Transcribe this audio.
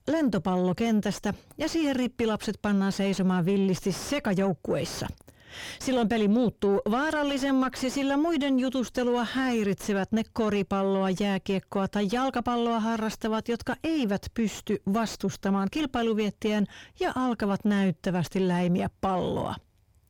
lentopallokentästä ja siihen rippilapset pannaan seisomaan villisti sekajoukkueissa. Silloin peli muuttuu vaarallisemmaksi, sillä muiden jutustelua häiritsevät ne koripalloa, jääkiekkoa tai jalkapalloa harrastavat, jotka eivät pysty vastustamaan kilpailuviettien ja alkavat näyttävästi läimiä palloa.